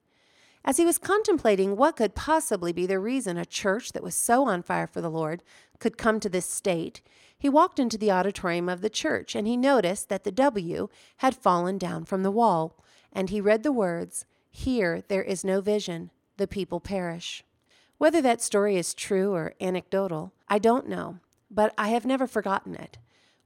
As he was contemplating what could possibly be the reason a church that was so on fire for the Lord could come to this state, he walked into the auditorium of the church and he noticed that the W had fallen down from the wall, and he read the words here there is no vision, the people perish. Whether that story is true or anecdotal, I don't know, but I have never forgotten it.